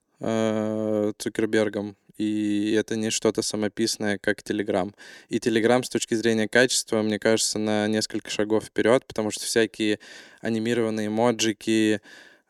э- Цукербергом и это не что-то самописное, как Telegram. И Telegram с точки зрения качества, мне кажется, на несколько шагов вперед, потому что всякие анимированные моджики, э,